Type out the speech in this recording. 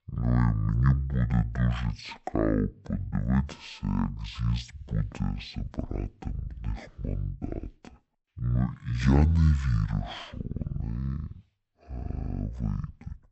Ну і мені буде дуже цікаво подивитися, як з'їзд буде забирати в них мандати. Ну я не вірю, що вони е-